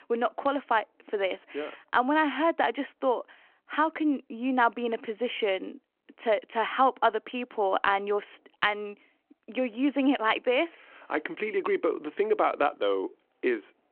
not qualified for this yeah. and when i heard that i just thought how can you now be in a position to, to help other people and you're and you're using it like this i completely agree but the thing about that though is